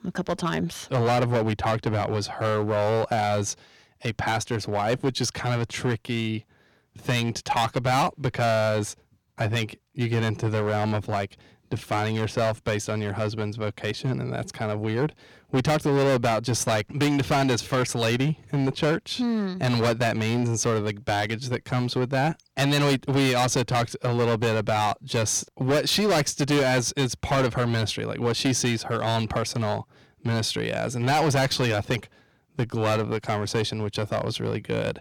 a couple times. A lot of what we talked about was her role as a pastor's wife, which is kind of a tricky thing to talk about because i think you get into the realm of like defining yourself based on your husband's vocation and that's kind of weird we talked a little about just like being defined as first lady in the church hmm. and what that means and sort of the baggage that comes with that and then we we also talked a little bit about just what she likes to do as is part of her ministry like what she sees her own personal ministry as and that was actually i think the glut of the conversation which i thought was really good